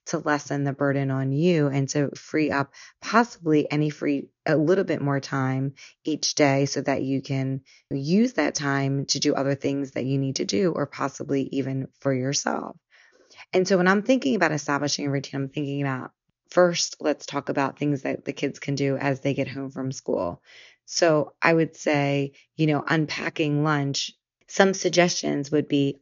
to lessen the burden on you and to free up possibly any free a little bit more time each day so that you can use that time to do other things that you need to do or possibly even for yourself and so when i'm thinking about establishing a routine i'm thinking about First, let's talk about things that the kids can do as they get home from school. So, I would say, you know, unpacking lunch. Some suggestions would be